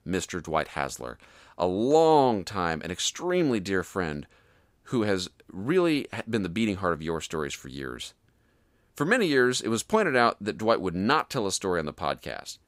Mr. Dwight Hasler, a long time and extremely dear friend who has really been the beating heart of your stories for years. For many years, it was pointed out that Dwight would not tell a story on the podcast.